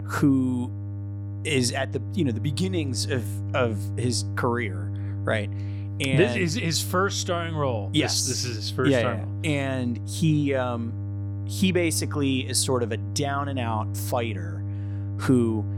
who is at the you know the beginnings of, of his career, right? And This is his first starring role. Yes, this, this is his first yeah, star yeah. role. And he, um, he basically is sort of a down and out fighter who